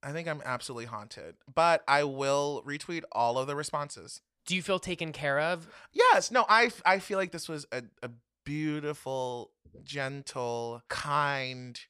I think I'm absolutely haunted. But I will retweet all of the responses. Do you feel taken care of? Yes. No, I I feel like this was a, a beautiful, gentle, kind